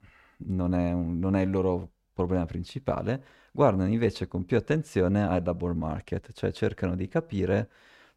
non è, un, non è il loro problema principale, guardano invece con più attenzione ai labor market, cioè cercano di capire